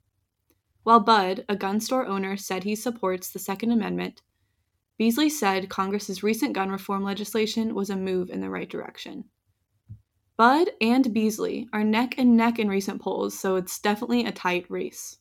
While Bud, a gun store owner, said he supports the Second Amendment, Beasley said Congress's recent gun reform legislation was a move in the right direction. Bud and Beasley are neck and neck in recent polls, so it's definitely a tight race.